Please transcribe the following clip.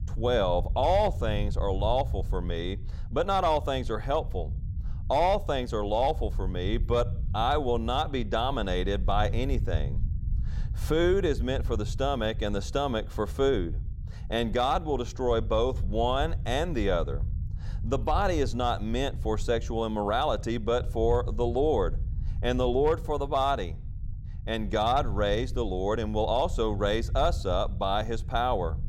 12 All things are lawful for me, but not all things are helpful. All things are lawful for me, but I will not be dominated by anything. Food is meant for the stomach, and the stomach for food, and God will destroy both one and the other. The body is not meant for sexual immorality, but for the Lord, and the Lord for the body. And God raised the Lord and will also raise us up by his power.